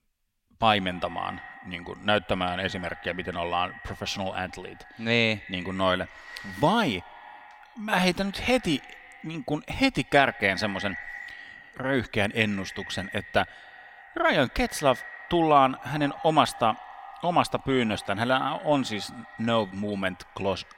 paimentamaan, niin kuin näyttämään esimerkkiä, miten ollaan professional athlete. Nee. Niin kuin noille. Vai mä heitän nyt heti, niin kuin heti kärkeen semmoisen röyhkeän ennustuksen, että Ryan Ketzlav tullaan hänen omasta, omasta pyynnöstään, hänellä on siis no movement close,